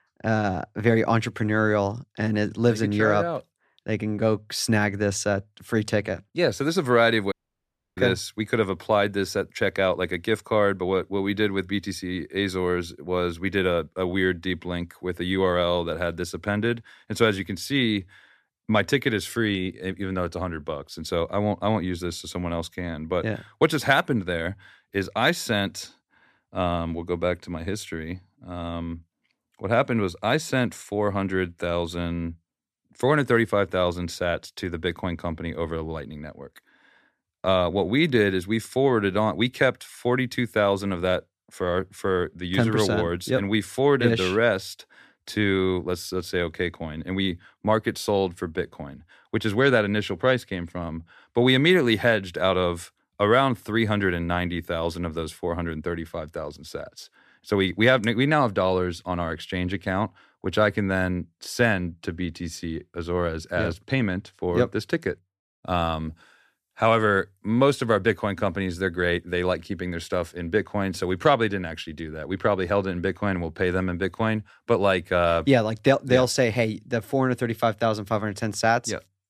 very entrepreneurial and it lives in Europe. They can go snag this uh, free ticket. Yeah. So there's a variety of ways this. We could have applied this at checkout like a gift card, but what, what we did with BTC Azores was we did a, a weird deep link with a URL that had this appended. And so as you can see, my ticket is free even though it's 100 bucks. And so I won't I won't use this so someone else can. But yeah. what just happened there is I sent. Um, we'll go back to my history. Um, what happened was I sent four hundred thousand. Four hundred thirty-five thousand Sats to the Bitcoin company over the Lightning Network. Uh, what we did is we forwarded on. We kept forty-two thousand of that for our, for the user rewards, yep. and we forwarded Ish. the rest to let's let's say OKCoin, okay and we market sold for Bitcoin, which is where that initial price came from. But we immediately hedged out of around three hundred and ninety thousand of those four hundred thirty-five thousand Sats. So we, we have we now have dollars on our exchange account which I can then send to BTC Azores as yep. payment for yep. this ticket. Um, however, most of our Bitcoin companies, they're great. They like keeping their stuff in Bitcoin. So we probably didn't actually do that. We probably held it in Bitcoin and we'll pay them in Bitcoin. But like… Uh, yeah, like they'll, they'll yeah. say, hey, the